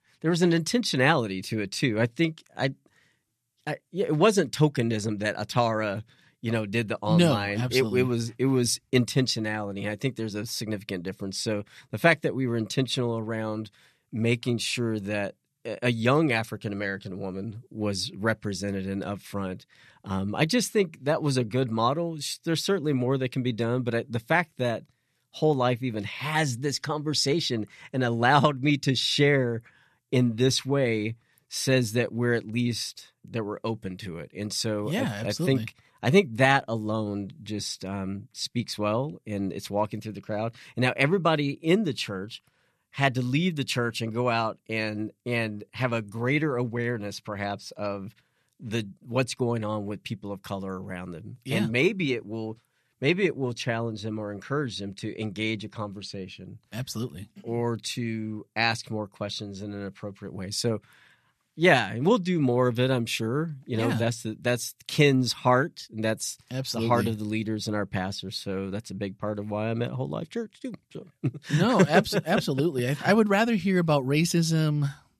there was an intentionality to it too i think i, I it wasn 't tokenism that Atara you know did the online no, absolutely. it it was it was intentionality i think there's a significant difference, so the fact that we were intentional around making sure that a young african american woman was represented and up front um, i just think that was a good model there's certainly more that can be done but I, the fact that whole life even has this conversation and allowed me to share in this way says that we're at least that we're open to it and so yeah, I, I, think, I think that alone just um, speaks well and it's walking through the crowd and now everybody in the church had to leave the church and go out and and have a greater awareness perhaps of the what's going on with people of color around them yeah. and maybe it will maybe it will challenge them or encourage them to engage a conversation absolutely or to ask more questions in an appropriate way so yeah, and we'll do more of it. I'm sure. You know, yeah. that's the, that's Ken's heart, and that's absolutely. the heart of the leaders and our pastors. So that's a big part of why I'm at Whole Life Church too. no, abso- absolutely. I, I would rather hear about racism,